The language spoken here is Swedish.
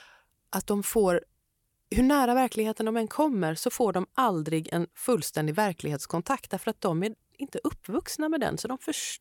de får... Hur nära verkligheten de än kommer så får de aldrig en fullständig verklighetskontakt, därför att de är inte uppvuxna med den. Så de